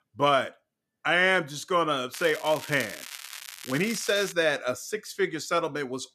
but I am just going to say offhand when he says that a six figure settlement was